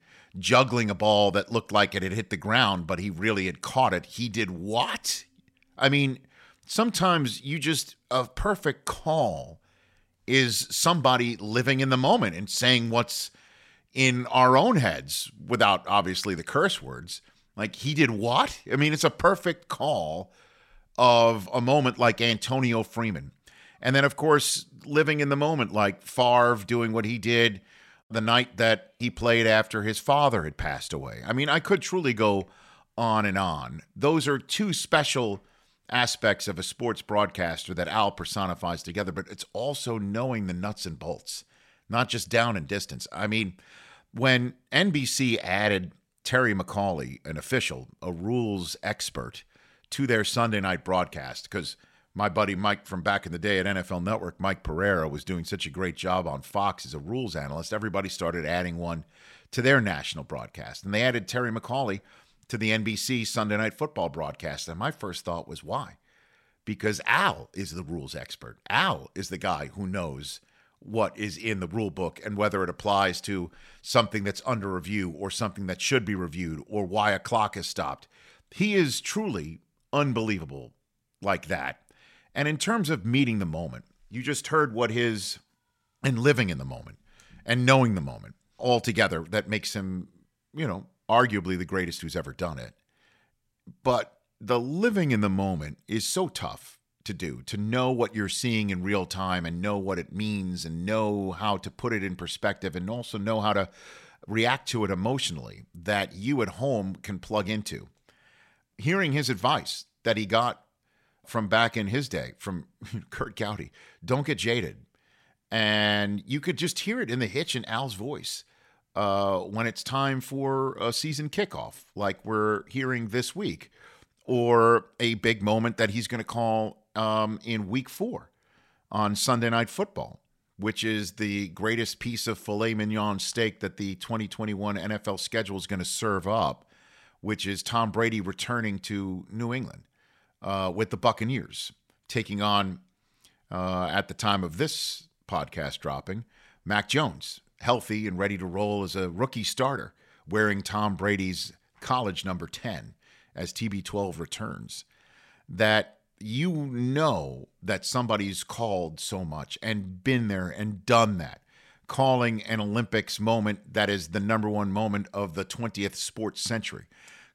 juggling a ball that looked like it had hit the ground, but he really had caught it. He did what? I mean, sometimes you just, a perfect call is somebody living in the moment and saying what's in our own heads without, obviously, the curse words. Like, he did what? I mean, it's a perfect call of a moment like Antonio Freeman. And then, of course, living in the moment like Favre doing what he did the night that he played after his father had passed away. I mean, I could truly go on and on. Those are two special aspects of a sports broadcaster that Al personifies together, but it's also knowing the nuts and bolts, not just down in distance. I mean, when NBC added. Terry McCauley, an official, a rules expert, to their Sunday night broadcast. Because my buddy Mike from back in the day at NFL Network, Mike Pereira, was doing such a great job on Fox as a rules analyst. Everybody started adding one to their national broadcast. And they added Terry McCauley to the NBC Sunday night football broadcast. And my first thought was why? Because Al is the rules expert, Al is the guy who knows. What is in the rule book and whether it applies to something that's under review or something that should be reviewed or why a clock has stopped? He is truly unbelievable like that. And in terms of meeting the moment, you just heard what his and living in the moment and knowing the moment all together that makes him, you know, arguably the greatest who's ever done it. But the living in the moment is so tough. To do, to know what you're seeing in real time and know what it means and know how to put it in perspective and also know how to react to it emotionally that you at home can plug into. Hearing his advice that he got from back in his day from Kurt Gowdy, don't get jaded. And you could just hear it in the hitch in Al's voice uh, when it's time for a season kickoff, like we're hearing this week, or a big moment that he's going to call. Um, in week four on Sunday Night Football, which is the greatest piece of filet mignon steak that the 2021 NFL schedule is going to serve up, which is Tom Brady returning to New England uh, with the Buccaneers taking on, uh, at the time of this podcast dropping, Mac Jones, healthy and ready to roll as a rookie starter, wearing Tom Brady's college number 10 as TB12 returns. That you know that somebody's called so much and been there and done that. Calling an Olympics moment that is the number one moment of the 20th sports century.